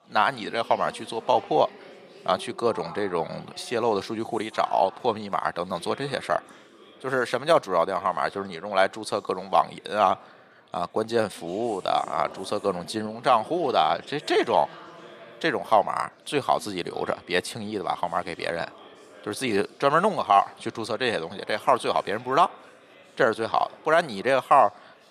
拿你的这个号码去做爆破，然、啊、后去各种这种泄露的数据库里找破密码等等，做这些事儿。就是什么叫主要电话号码？就是你用来注册各种网银啊、啊关键服务的啊，注册各种金融账户的这这种这种号码最好自己留着，别轻易的把号码给别人。就是自己专门弄个号去注册这些东西，这号最好别人不知道，这是最好的。不然你这个号